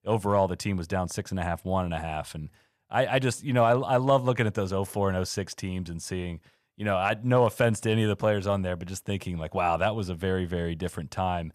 overall the team was down six and a half, one and a half. And I, I just, you know, I, I love looking at those '04 and '06 teams and seeing. You know, I no offense to any of the players on there, but just thinking like, wow, that was a very, very different time